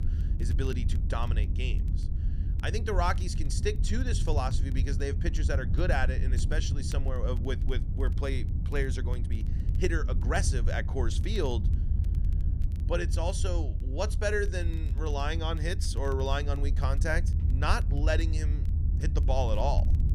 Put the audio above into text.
his ability to dominate games. I think the Rockies can stick to this philosophy because they have pitchers that are good at it and especially somewhere with with where play players are going to be hitter aggressive at Coors Field. But it's also what's better than relying on hits or relying on weak contact, not letting him hit the ball at all.